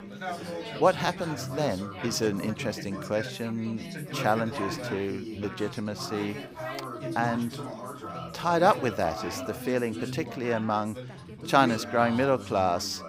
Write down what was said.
What happens then is an interesting question. Challenges to legitimacy, and tied up with that is the feeling, particularly among China's growing middle class,